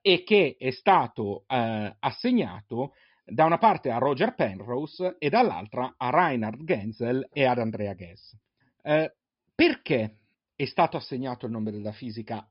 e che è stato uh, assegnato da una parte a Roger Penrose e dall'altra a Reinhard Genzel e ad Andrea Guess. Uh, perché è stato assegnato il nome della fisica